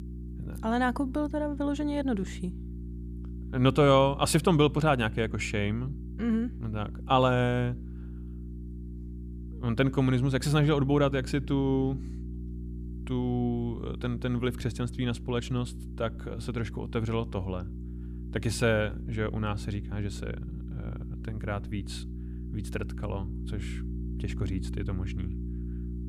Ne. Ale nákup byl teda vyloženě jednodušší. No to jo, asi v tom byl pořád nějaký jako shame. Mm-hmm. Tak, ale ten komunismus, jak se snažil odbourat, jak si tu, tu, ten, ten, vliv křesťanství na společnost, tak se trošku otevřelo tohle. Taky se, že u nás se říká, že se tenkrát víc, víc trtkalo, což těžko říct, je to možný.